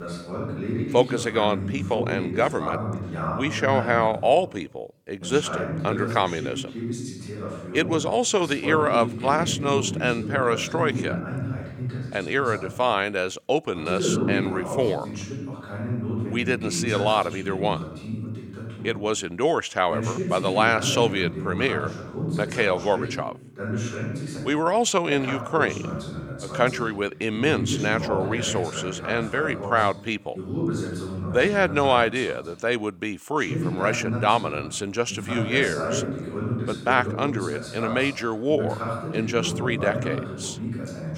Focusing on people and government, we show how all people existed under communism. It was also the era of glasnost and perestroika, an era defined as openness and reform. We didn't see a lot of either one. It was endorsed, however, by the last Soviet premier, Mikhail Gorbachev. We were also in Ukraine, a country with immense natural resources and very proud people. They had no idea that they would be free from Russian dominance in just a few years. But back under it in a major war in just three decades.